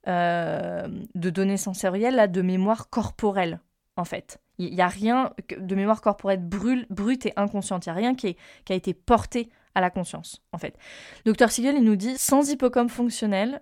euh, de données sensorielles, là, de mémoire corporelle, en fait. Il n'y a rien que de mémoire corporelle brute et inconsciente. Il n'y a rien qui, est, qui a été porté à la conscience, en fait. docteur Siegel, il nous dit sans hippocampe fonctionnel,